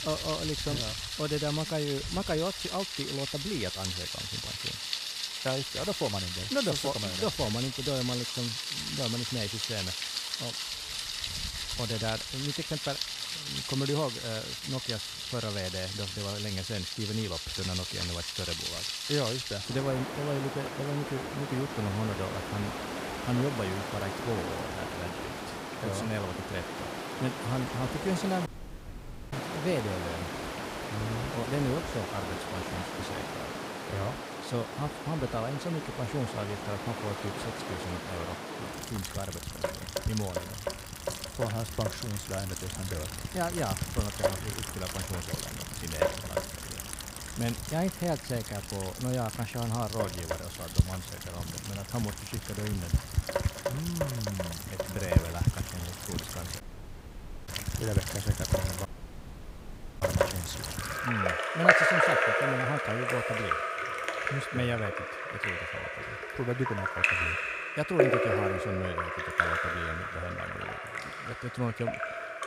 Man kan ju alltid låta bli att ansöka om sin pension. Ja, just det. Ja, då får man inte no, då så, få, så då det. Då få får man inte då är man liksom, Då är man inte med i systemet. Och, och det där... Nu till exempel. Kommer du ihåg uh, Nokias förra VD? Då, det var länge sedan. Steven Nielop, när Nokia nu var ett större bolag. Ja, just det. Så det var, det var ju lite, det var mycket, mycket jutt om honom då, att han... Han jobbar ju inte bara i två år här, eller drygt. 2011 ja. till 2013. Men han, han fick ju en sån VD-lön. Mm. Och den är ju också arbetspensionsförsäkrad. Ja. Så han, han betalar in så mycket pensionsavgifter att han får typ 6000 euro i finsk arbetspension, i månaden. Från hans pensionsdag tills han dör? Ja, ja. Från att det han uppfyller pensionsåldern då. Sin egen lagstadgade. Men jag är inte helt säker på... Nåja, no kanske han har rådgivare och så att de ansöker om det. Men att han måste skicka då in en Mm. Ett brev eller kanske en elektronisk ansökan. Det där väcker säkert många varma känslor. Mm. Men alltså, som sagt, att jag menar, han kan ju låta bli. Just det, Men jag ja. vet inte. Jag tror inte att han låter bli. Tror du att du kommer att låta bli? Jag tror inte att jag har en sån möjlighet att jag kan låta bli om det inte händer något. Jag tror att